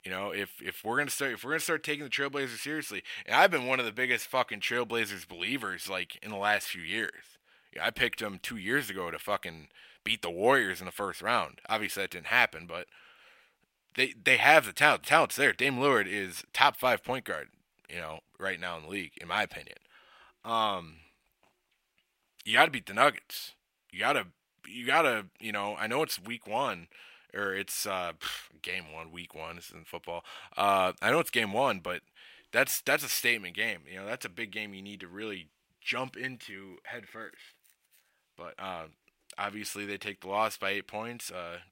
You know, if if we're gonna start if we're gonna start taking the Trailblazers seriously, and I've been one of the biggest fucking Trailblazers believers like in the last few years. I picked them two years ago to fucking beat the Warriors in the first round. Obviously, that didn't happen, but they they have the talent. The Talent's there. Dame Lillard is top five point guard, you know, right now in the league, in my opinion. Um, you got to beat the Nuggets. You gotta. You gotta. You know. I know it's week one, or it's uh, game one, week one. This is in football. Uh, I know it's game one, but that's that's a statement game. You know, that's a big game. You need to really jump into head first. But uh, obviously, they take the loss by eight points. Uh,